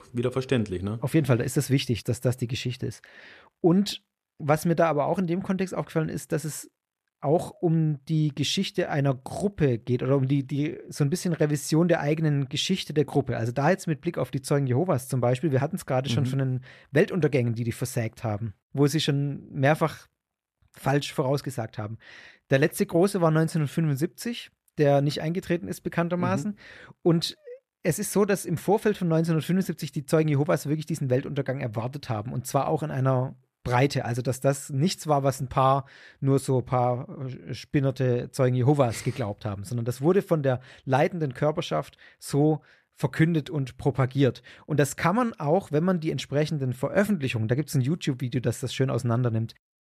wieder verständlich, ne? Auf jeden Fall, da ist es wichtig, dass das die Geschichte ist. Und was mir da aber auch in dem Kontext aufgefallen ist, dass es auch um die Geschichte einer Gruppe geht oder um die, die so ein bisschen Revision der eigenen Geschichte der Gruppe. Also da jetzt mit Blick auf die Zeugen Jehovas zum Beispiel, wir hatten es gerade mhm. schon von den Weltuntergängen, die die versägt haben, wo sie schon mehrfach falsch vorausgesagt haben. Der letzte große war 1975, der nicht eingetreten ist bekanntermaßen. Mhm. Und es ist so, dass im Vorfeld von 1975 die Zeugen Jehovas wirklich diesen Weltuntergang erwartet haben. Und zwar auch in einer. Breite, also dass das nichts war, was ein paar nur so ein paar spinnerte Zeugen Jehovas geglaubt haben, sondern das wurde von der leitenden Körperschaft so verkündet und propagiert. Und das kann man auch, wenn man die entsprechenden Veröffentlichungen, da gibt es ein YouTube-Video, das das schön auseinandernimmt,